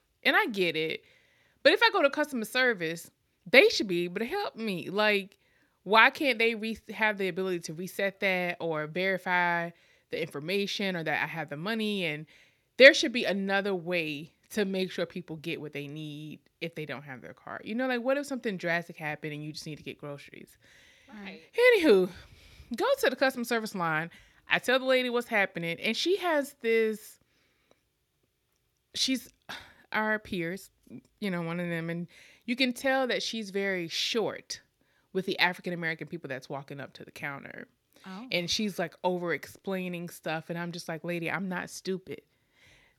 and I get it, but if I go to customer service, they should be able to help me. Like, why can't they have the ability to reset that or verify the information or that I have the money? And there should be another way to make sure people get what they need if they don't have their card. You know, like what if something drastic happened and you just need to get groceries? Right. Anywho, go to the customer service line. I tell the lady what's happening and she has this she's our peers, you know, one of them and you can tell that she's very short with the African American people that's walking up to the counter. Oh. And she's like over-explaining stuff and I'm just like, "Lady, I'm not stupid.